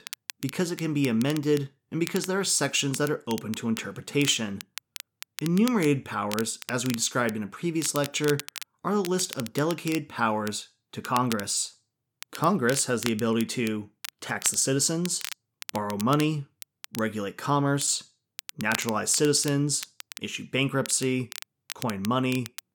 because it can be amended and because there are sections that are open to interpretation. Enumerated powers, as we described in a previous lecture, are the list of delegated powers to congress congress has the ability to tax the citizens borrow money regulate commerce naturalize citizens issue bankruptcy coin money